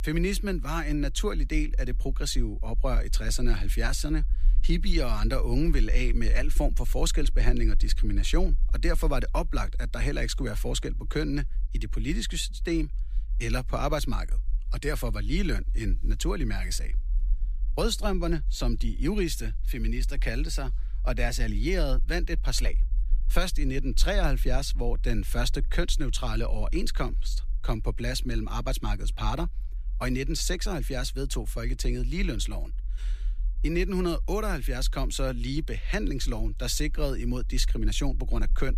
Feminismen var en naturlig del af det progressive oprør i 60'erne og 70'erne. Hippie og andre unge ville af med al form for forskelsbehandling og diskrimination, og derfor var det oplagt, at der heller ikke skulle være forskel på kønnene i det politiske system eller på arbejdsmarkedet, og derfor var ligeløn en naturlig mærkesag. Rødstrømperne, som de ivrigste feminister kaldte sig, og deres allierede vandt et par slag. Først i 1973, hvor den første kønsneutrale overenskomst kom på plads mellem arbejdsmarkedets parter, og i 1976 vedtog Folketinget ligelønsloven. I 1978 kom så lige behandlingsloven, der sikrede imod diskrimination på grund af køn